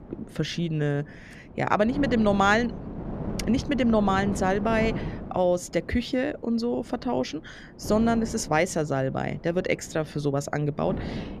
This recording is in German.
verschiedene, ja, aber nicht mit dem normalen. Nicht mit dem normalen Salbei aus der Küche und so vertauschen, sondern es ist weißer Salbei. Der wird extra für sowas angebaut.